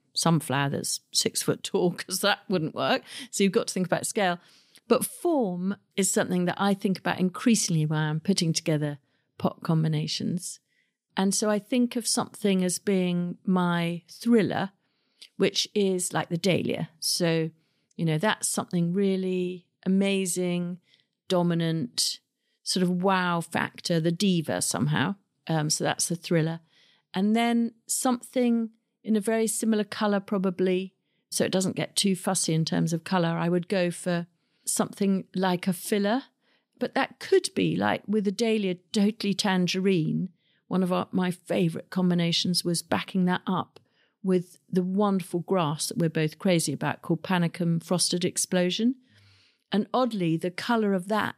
sunflower that's six foot tall because that wouldn't work. So, you've got to think about scale. But form is something that I think about increasingly when I'm putting together pot combinations. And so I think of something as being my thriller, which is like the dahlia. So, you know, that's something really amazing, dominant, sort of wow factor, the diva somehow. Um, so that's the thriller. And then something in a very similar color, probably. So it doesn't get too fussy in terms of color. I would go for something like a filler, but that could be like with a dahlia totally tangerine. One of our, my favourite combinations was backing that up with the wonderful grass that we're both crazy about called Panicum Frosted Explosion. And oddly, the colour of that,